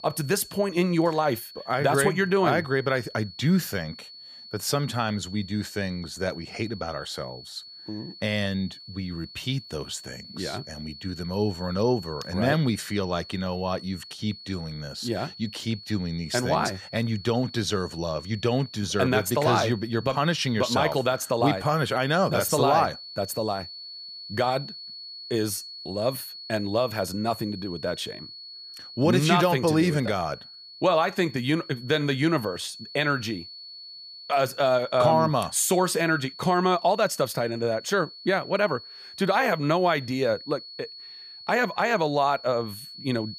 up to this point in your life I that's agree. what you're doing i agree but i, I do think that sometimes we do things that we hate about ourselves mm-hmm. and we repeat those things yeah. and we do them over and over. And right. then we feel like, you know what, you have keep doing this. Yeah, You keep doing these and things. Why? And you don't deserve love. You don't deserve that's it because you're, you're but, punishing yourself. But Michael, that's the lie. We punish. I know, that's, that's the, the lie. lie. That's the lie. God is love and love has nothing to do with that shame. What nothing if you don't believe do in that. God? Well, I think the un- then the universe, energy, uh, uh, um, karma, source energy, karma, all that stuff's tied into that. Sure, yeah, whatever, dude. I have no idea. Look, it, I have I have a lot of you know